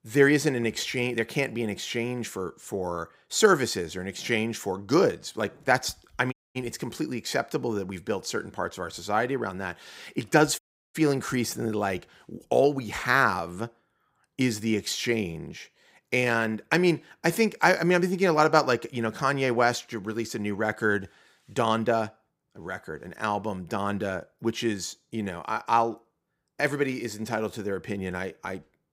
there isn't an exchange. There can't be an exchange for, for services or an exchange for goods. Like that's. I mean, it's completely acceptable that we've built certain parts of our society around that. It does feel increasingly like all we have is the exchange. And I mean, I think I, I mean I've been thinking a lot about like you know Kanye West released a new record, Donda, a record, an album, Donda, which is you know I, I'll everybody is entitled to their opinion. I, I